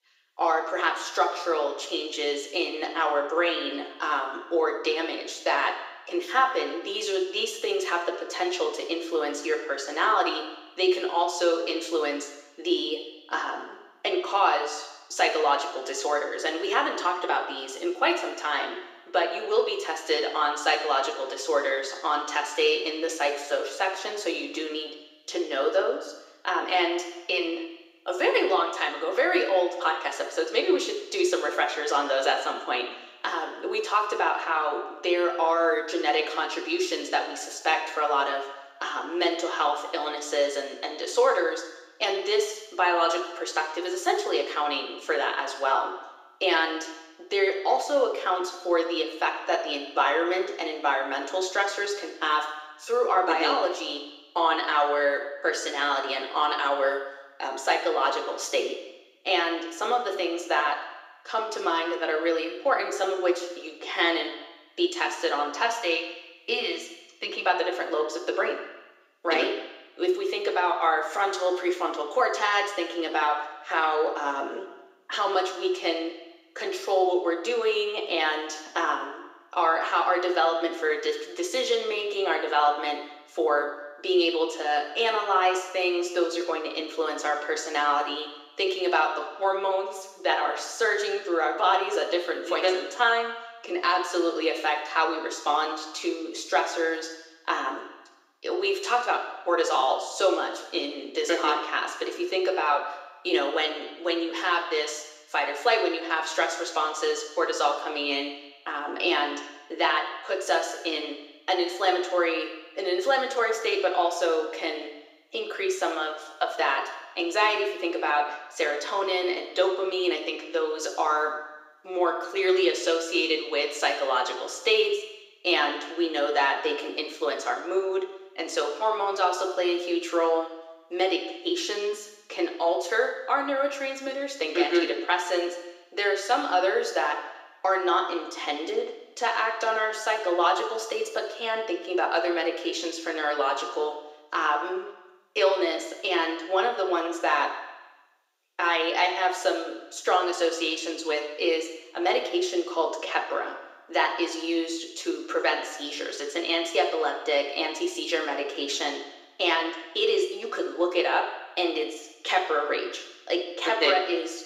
are perhaps structural changes in our brain um, or damage that can happen these are these things have the potential to influence your personality. They can also influence the um, and cause psychological disorders and we haven't talked about these in quite some time but you will be tested on psychological disorders on test day in the psych so section so you do need to know those um, and in a very long time ago very old podcast episodes maybe we should do some refreshers on those at some point um, we talked about how there are genetic contributions that we suspect for a lot of uh, mental health illnesses and, and disorders and this biological perspective is essentially accounting for that as well, and there also accounts for the effect that the environment and environmental stressors can have through our mm-hmm. biology on our personality and on our um, psychological state. And some of the things that come to mind that are really important, some of which you can and be tested on test day, is thinking about the different lobes of the brain, right? Mm-hmm. If we think about our frontal, prefrontal cortex, thinking about how um, how much we can control what we're doing, and um, our how our development for de- decision making, our development for being able to analyze things, those are going to influence our personality. Thinking about the hormones that are surging through our bodies at different points yeah. in time can absolutely affect how we respond to stressors. Um, we've talked about cortisol so much in this mm-hmm. podcast but if you think about you know when when you have this fight or flight when you have stress responses cortisol coming in um, and that puts us in an inflammatory an inflammatory state but also can increase some of of that anxiety if you think about serotonin and dopamine i think those are more clearly associated with psychological states and we know that they can influence our mood and so, hormones also play a huge role. Medications can alter our neurotransmitters, think mm-hmm. antidepressants. There are some others that are not intended to act on our psychological states, but can, thinking about other medications for neurological um, illness. And one of the ones that I, I have some strong associations with is a medication called Kepra. That is used to prevent seizures. It's an anti-epileptic, anti-seizure medication, and it is. You could look it up, and it's Kepra Rage. Like Kepra is